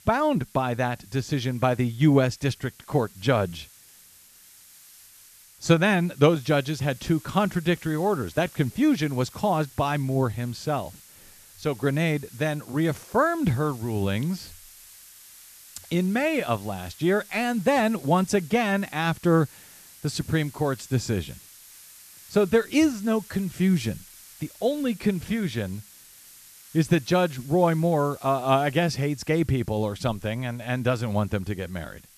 bound by that decision by the U.S. District Court judge. So then those judges had two contradictory orders. That confusion was caused by Moore himself. So Grenade then reaffirmed her rulings in May of last year and then once again after the Supreme Court's decision. So there is no confusion. The only confusion is that judge roy moore uh, uh, i guess hates gay people or something and, and doesn't want them to get married